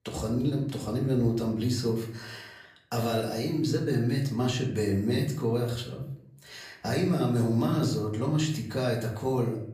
לנו אותם בלי סוף. אבל האם זה באמת מה שבאמת קורה עכשיו? האם המהומה הזאת לא משתיקה את הכל